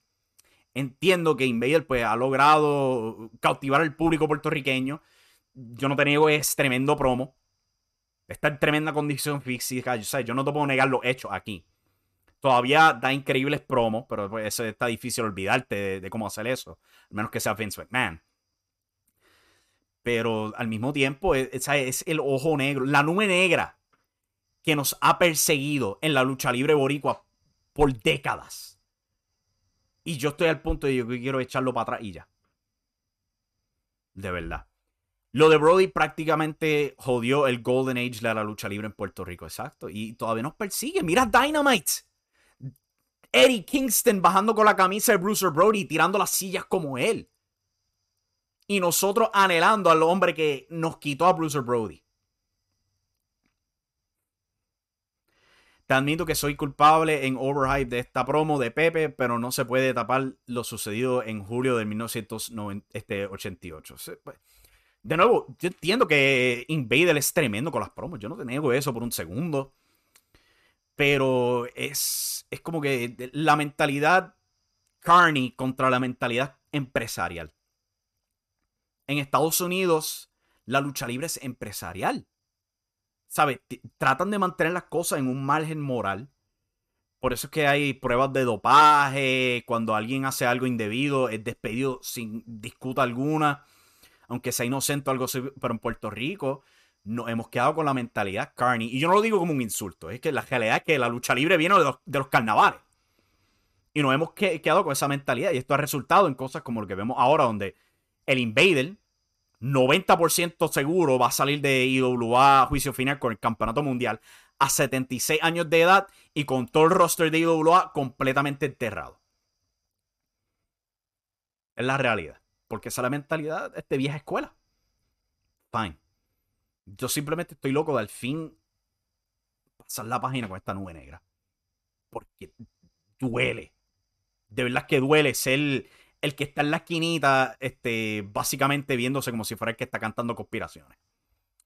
Entiendo que Invader pues, ha logrado cautivar al público puertorriqueño. Yo no tengo es tremendo promo. Está en tremenda condición física. Yo, ¿sabes? yo no te puedo negar los hechos aquí. Todavía da increíbles promos, pero pues está difícil olvidarte de, de cómo hacer eso. A menos que sea Vince McMahon. Pero al mismo tiempo, ¿sabes? es el ojo negro, la nube negra que nos ha perseguido en la lucha libre Boricua por décadas. Y yo estoy al punto de que quiero echarlo para atrás y ya. De verdad. Lo de Brody prácticamente jodió el Golden Age de la, la lucha libre en Puerto Rico. Exacto. Y todavía nos persigue. Mira Dynamite. Eddie Kingston bajando con la camisa de Bruiser Brody, tirando las sillas como él. Y nosotros anhelando al hombre que nos quitó a Bruiser Brody. Te admito que soy culpable en overhype de esta promo de Pepe, pero no se puede tapar lo sucedido en julio de 1988. De nuevo, yo entiendo que Invader es tremendo con las promos. Yo no te niego eso por un segundo. Pero es, es como que la mentalidad carne contra la mentalidad empresarial. En Estados Unidos, la lucha libre es empresarial. ¿Sabes? Tratan de mantener las cosas en un margen moral. Por eso es que hay pruebas de dopaje. Cuando alguien hace algo indebido, es despedido sin disputa alguna. Aunque sea inocente o algo así, pero en Puerto Rico, nos hemos quedado con la mentalidad, Carney, y yo no lo digo como un insulto, es que la realidad es que la lucha libre viene de, de los carnavales. Y nos hemos quedado con esa mentalidad, y esto ha resultado en cosas como lo que vemos ahora, donde el Invader, 90% seguro, va a salir de IWA juicio final con el Campeonato Mundial a 76 años de edad y con todo el roster de IWA completamente enterrado. Es la realidad. Porque esa es la mentalidad de este vieja escuela. Fine. Yo simplemente estoy loco de al fin pasar la página con esta nube negra. Porque duele. De verdad que duele ser el que está en la esquinita, este, básicamente viéndose como si fuera el que está cantando conspiraciones.